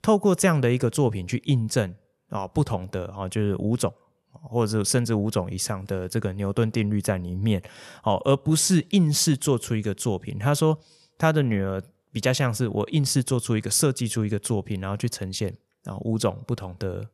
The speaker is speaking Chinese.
透过这样的一个作品去印证啊、哦，不同的啊、哦，就是五种。或者是甚至五种以上的这个牛顿定律在里面，哦，而不是硬是做出一个作品。他说他的女儿比较像是我硬是做出一个设计出一个作品，然后去呈现，然后五种不同的